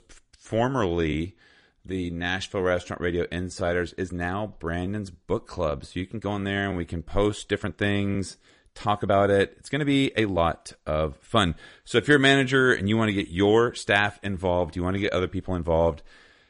f- formerly the nashville restaurant radio insiders is now brandon's book club so you can go in there and we can post different things talk about it it's going to be a lot of fun so if you're a manager and you want to get your staff involved you want to get other people involved